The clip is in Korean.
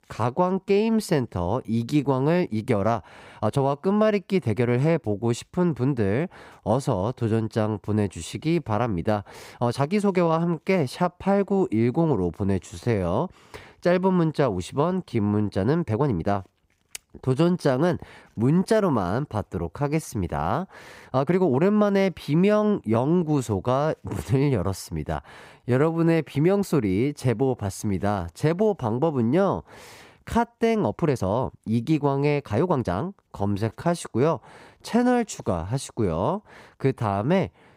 가광게임센터 이기광을 이겨라. 어, 저와 끝말잇끼 대결을 해 보고 싶은 분들, 어서 도전장 보내주시기 바랍니다. 어, 자기소개와 함께 샵8910으로 보내주세요. 짧은 문자 50원, 긴 문자는 100원입니다. 도전장은 문자로만 받도록 하겠습니다. 아, 그리고 오랜만에 비명 연구소가 문을 열었습니다. 여러분의 비명소리 제보 받습니다. 제보 방법은요, 카땡 어플에서 이기광의 가요광장 검색하시고요, 채널 추가하시고요, 그 다음에